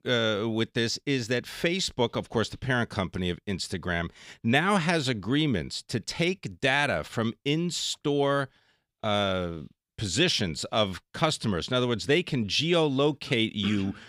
with this is that Facebook, of course, the parent company of Instagram, now has agreements to take data from in store uh, positions of customers. In other words, they can geolocate you